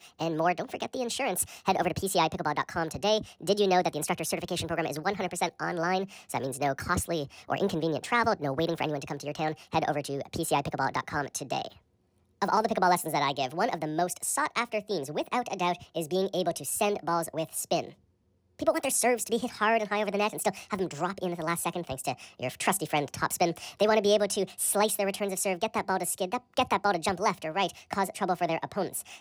and more. Don't forget the insurance. Head over to PCIpickleball.com today. Did you know that the instructor certification program is 100% online? So that means no costly or inconvenient travel, no waiting for anyone to come to your town. Head over to PCIpickleball.com today. Of all the pickleball lessons that I give, one of the most sought after themes, without a doubt, is being able to send balls with spin. People want their serves to be hit hard and high over the net and still have them drop in at the last second thanks to your trusty friend topspin. They want to be able to slice their returns of serve, get that ball to skid, get that ball to jump left or right, cause trouble for their opponents.